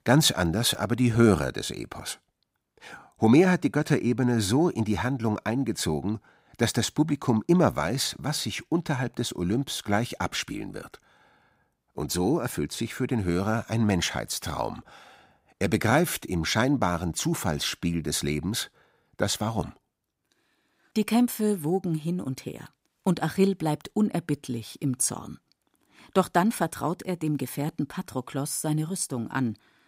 Ganz anders aber die Hörer des Epos. Homer hat die Götterebene so in die Handlung eingezogen, dass das Publikum immer weiß, was sich unterhalb des Olymps gleich abspielen wird. Und so erfüllt sich für den Hörer ein Menschheitstraum, er begreift im scheinbaren Zufallsspiel des Lebens, das warum. Die Kämpfe wogen hin und her, und Achill bleibt unerbittlich im Zorn. Doch dann vertraut er dem Gefährten Patroklos seine Rüstung an.